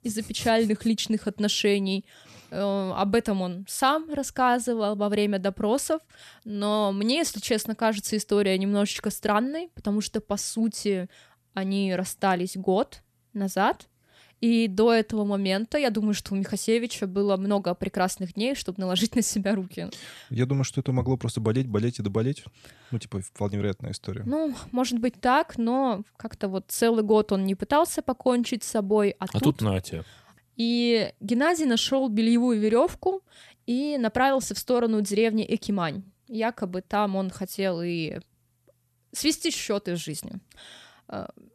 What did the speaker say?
из-за печальных личных отношений об этом он сам рассказывал во время допросов но мне если честно кажется история немножечко странной потому что по сути они расстались год назад. И до этого момента, я думаю, что у Михасевича было много прекрасных дней, чтобы наложить на себя руки. Я думаю, что это могло просто болеть, болеть и доболеть. Ну, типа, вполне вероятная история. Ну, может быть, так, но как-то вот целый год он не пытался покончить с собой. А, а тут, тут натя. И Геннадий нашел бельевую веревку и направился в сторону деревни Экимань. Якобы там он хотел и свести счеты с жизни.